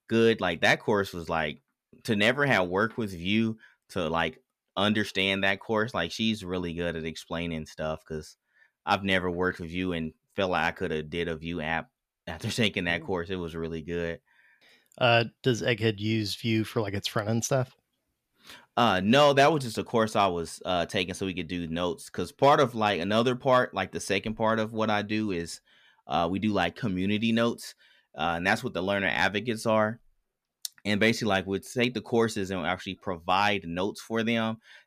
good. Like that course was like to never have worked with View to like understand that course, like she's really good at explaining stuff because I've never worked with you and felt like I could have did a view app after taking that course. It was really good. Uh does Egghead use View for like its front end stuff? Uh, no, that was just a course I was uh, taking so we could do notes. Because part of like another part, like the second part of what I do is uh, we do like community notes. Uh, and that's what the learner advocates are. And basically, like we take the courses and actually provide notes for them